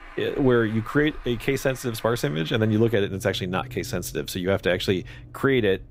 Where you create a case-sensitive, sparse image, and then you look at it and it's actually not case-sensitive. So you have to actually create it